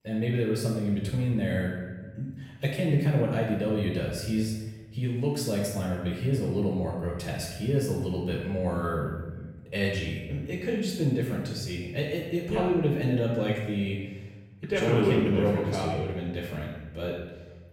and maybe there was something in between there, akin to kind of what IDW does. He's he looks like slimer but he is a little more grotesque he is a little bit more edgy it could have just been different to see it, it, it probably yeah. would have ended up like the it definitely Joel would Kinnaman have been robocop different to see. it would have been different but